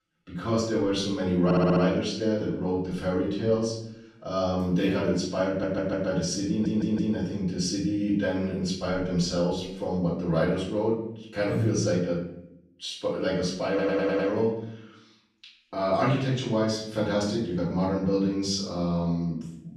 because there were so many writers there that wrote the fairy tales, um, they yeah. got inspired by the city, and I think the city then inspired themselves from what the writers wrote. kind of mm-hmm. feels like that like a spiral. Uh, architecture-wise, fantastic. You got modern buildings um,